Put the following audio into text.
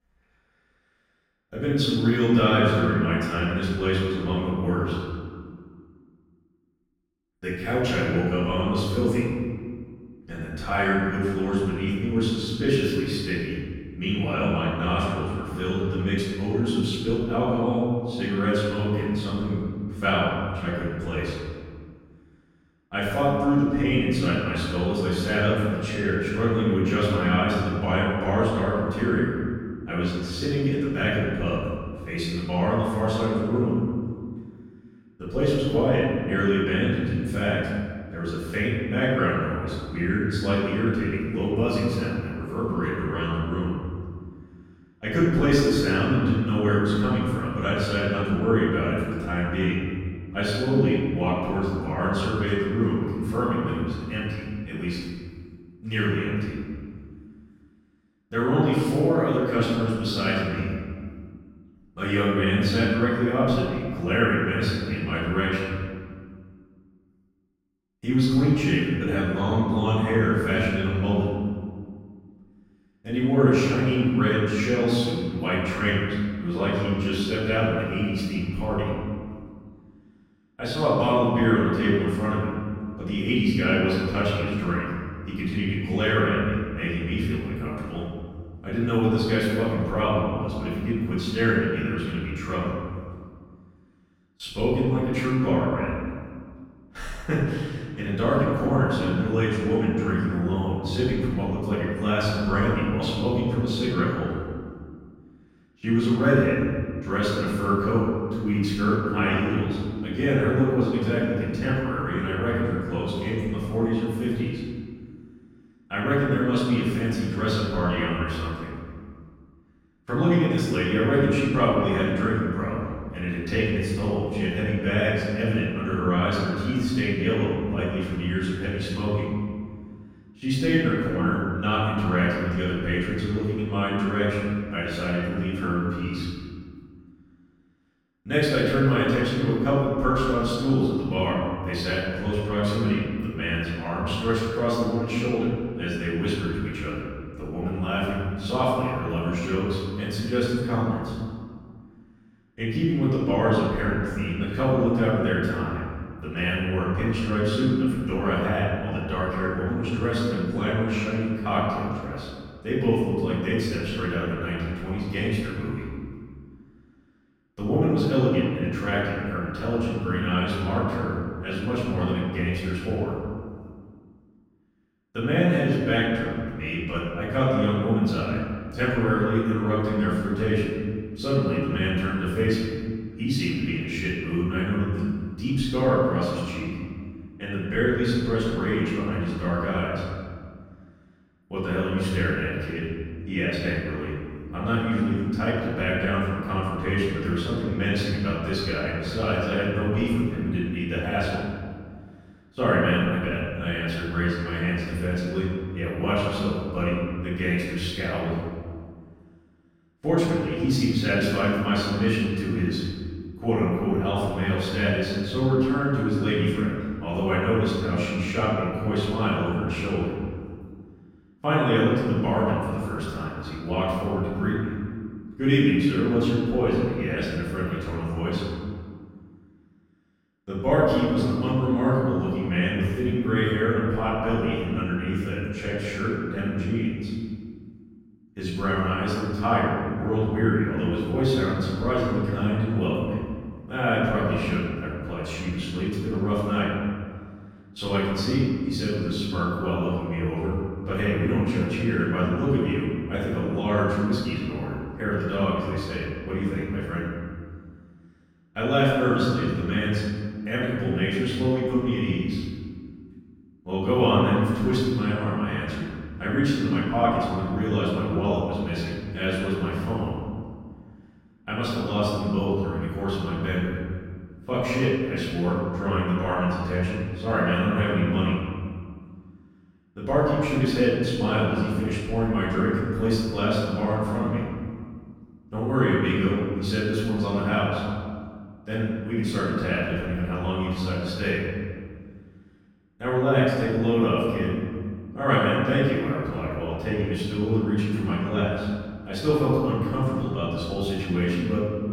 I've been in some real dives during my time, and this place was among the worst. The couch I woke up on was filthy. And the tired wood floors beneath me were suspiciously sticky. Meanwhile, my nostrils were filled with the mixed odours of spilt alcohol, cigarette smoke, and something foul which I couldn't place. I fought through the pain inside my skull as I sat up from the chair, struggling to adjust my eyes to the bar- bar's dark interior. I was sitting at the back of the pub, facing the bar on the far side of the room. The place was quiet, nearly abandoned, in fact. There was a faint background noise, a weird and slightly irritating low buzzing sound that reverberated around the room. I couldn't place the sound and didn't know where it was coming from, but I decided not to worry about it for the time being. I slowly walked towards the bar and surveyed the room, confirming that it was empty, at least nearly empty. There were only four other customers besides me. A young man sat directly opposite me, glaring menacingly in my direction. He was clean-shaven but had long blonde hair fashioned in a mullet. And he wore a shiny red shell suit and white trainers. It was like he'd just stepped out of an 80s theme party. I saw a bottle of beer on the table in front of him, but the 80s guy wasn't touching his drink. He continued to glare at me, making me feel uncomfortable. I didn't know what this guy's fucking problem was, but if he didn't quit staring at me, there was going to be trouble. Spoken like a true bar rat. In a darkened corner sat a middle aged woman drinking alone, sipping from what looked like a glass of brandy while smoking from a cigarette holder. She was a redhead, dressed in a fur coat, tweed skirt, and high heels. Again, her look wasn't exactly contemporary, and I reckoned her clothes came from the forties or fifties. I reckon there must be a fancy dress up party on or something. From looking at this lady i reckon she probably had a drinking problem and it had taken its toll she had heavy bags evident under her eyes and her teeth stained yellow likely from years of heavy smoking she stayed in her corner not interacting with the other patrons or looking in my direction i decided to leave her in peace next i turned my attention to a couple perched on stools at the bar they sat in close proximity, the man's arm stretched across the woman's shoulder as they whispered to each other, the woman laughing softly at her lover's jokes and suggestive comments. In keeping with the bar's apparent theme, the couple looked out of their time. The man wore a pinstripe suit and a fedora hat, while the dark haired woman was dressed in a glamorous shiny cocktail dress. They both looked like they'd stepped straight out of a 1920s gangster movie. The woman was elegant and attractive and her intelligent green eyes marked her as much more than a gangster's whore. The man had his back turned to me but I caught the young woman's eye, temporarily interrupting their flirtation. Suddenly the man turned to face me. He seemed to be in a shit mood and I noted the deep scar across his cheek and the barely suppressed rage behind his dark eyes. What the hell are you staring at, kid? he asked angrily. I'm not usually the type to back down from a confrontation, but there was something menacing about this guy, and besides, I had no beef with him and didn't need the hassle. Sorry, man, my bad, I answered, raising my hands defensively. Yeah, watch yourself, buddy. The gangster scowled. Fortunately, he seemed satisfied with my submission to his quote-unquote alpha male status, and so returned to his lady friend, although I noticed how she shot me a coy smile over his shoulder. Finally i looked at the barman for the first time as he walked forward to greet me good evening sir what's your poison he asked in a friendly tone of voice the barkeep was an unremarkable looking man with thinning gray hair and a pot belly hidden underneath a checked shirt and denim jeans his brown eyes looked tired and world-weary although his voice sounded surprisingly kind and welcoming i probably shouldn't i replied sheepishly it's been a rough night so i can see he said with a smirk while looking me over but hey, we don't judge here, and by the look of you, I think a large whiskey's in order. Hair of the dog, as they say. What do you think, my friend? I laughed nervously as the man's amicable nature slowly put me at ease. Well, go on then, you've twisted my arm, I answered. I reached into my pockets only to realize my wallet was missing, as was my phone. I must have lost them both during the course of my bender. Fuck shit, I swore, drawing the barman's attention. Sorry, man, I don't have any money the barkeep shook his head and smiled as he finished pouring my drink and placed the glass on the bar in front of me don't worry amigo he said this one's on the house then we can start a tab depending on how long you decide to stay. now relax take a load off kid all right man thank you i replied while taking a stool and reaching for my glass i still felt uncomfortable about this whole situation but